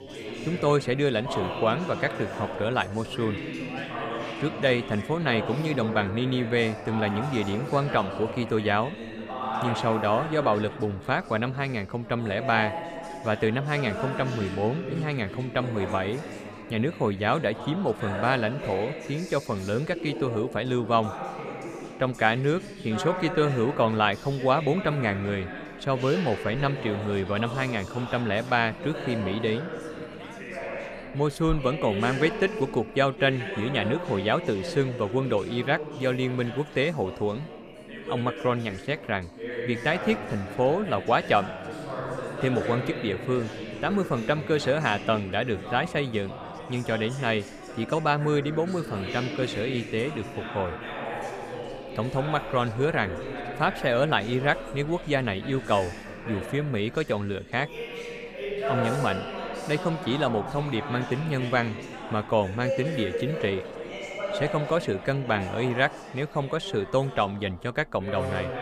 chúng tôi sẽ đưa lãnh sự quán và các trực học trở lại Mosul. Trước đây, thành phố này cũng như đồng bằng Nineveh từng là những địa điểm quan trọng của Kitô tô giáo. Nhưng sau đó, do bạo lực bùng phát vào năm 2003 và từ năm 2014 đến 2017, nhà nước Hồi giáo đã chiếm một phần ba lãnh thổ khiến cho phần lớn các Kitô tô hữu phải lưu vong. Trong cả nước, hiện số Kitô hữu còn lại không quá 400.000 người, so với 1,5 triệu người vào năm 2003 trước khi Mỹ đến. Mosul vẫn còn mang vết tích của cuộc giao tranh giữa nhà nước Hồi giáo tự xưng và quân đội Iraq do Liên minh quốc tế hậu thuẫn. Ông Macron nhận xét rằng, việc tái thiết thành phố là quá chậm. Thêm một quan chức địa phương, 80% cơ sở hạ tầng đã được tái xây dựng, nhưng cho đến nay, chỉ có 30-40% cơ sở y tế được phục hồi tổng thống macron hứa rằng pháp sẽ ở lại iraq nếu quốc gia này yêu cầu dù phía mỹ có chọn lựa khác ông nhấn mạnh đây không chỉ là một thông điệp mang tính nhân văn mà còn mang tính địa chính trị sẽ không có sự cân bằng ở iraq nếu không có sự tôn trọng dành cho các cộng đồng này